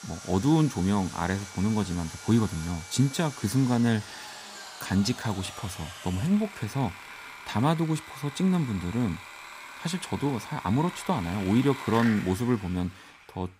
어두운 조명 아래서 보는 거지만 다 보이거든요. 진짜 그 순간을 간직하고 싶어서 너무 행복해서 담아두고 싶어서 찍는 분들은 사실 저도 아무렇지도 않아요. 오히려 그런 모습을 보면